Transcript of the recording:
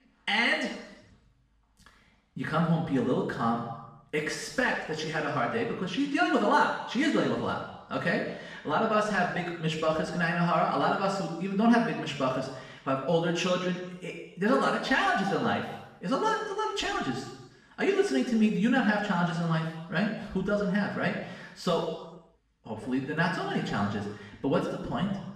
and you come home, be a little calm. Expect that she had a hard day because she's dealing with a lot. She is dealing with a lot. Okay, a lot of us have big mishpachas, A lot of us who even don't have big mishpachas who have older children, it, there's a lot of challenges in life. There's a lot. There's a lot of challenges. Are you listening to me? Do you not have challenges in life, right? Who doesn't have, right? So hopefully there are not so many challenges but what's the point